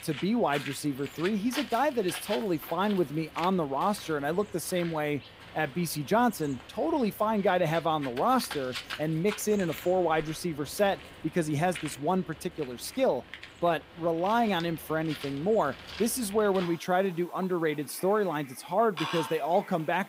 to be wide receiver three. He's a guy that is totally fine with me on the roster. And I look the same way at BC Johnson, totally fine guy to have on the roster and mix in in a four wide receiver set because he has this one particular skill. But relying on him for anything more, this is where when we try to do underrated storylines, it's hard because they all come back